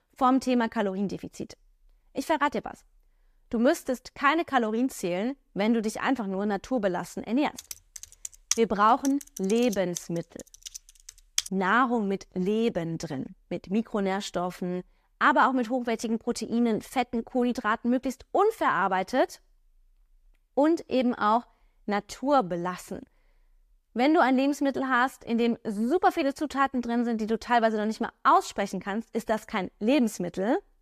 vom Thema Kaloriendefizit. Ich verrate dir was. Du müsstest keine Kalorien zählen, wenn du dich einfach nur naturbelassen ernährst. Wir brauchen Lebensmittel. Nahrung mit Leben drin, mit Mikronährstoffen, aber auch mit hochwertigen Proteinen, Fetten, Kohlenhydraten, möglichst unverarbeitet und eben auch naturbelassen. Wenn du ein Lebensmittel hast, in dem super viele Zutaten drin sind, die du teilweise noch nicht mal aussprechen kannst, ist das kein Lebensmittel,